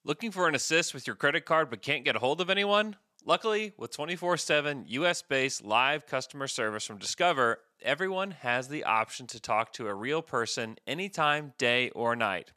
Looking for an assist with your credit card but can't get a hold of anyone? Luckily, with 24/7 US-based live customer service from Discover, everyone has the option to talk to a real person anytime day or night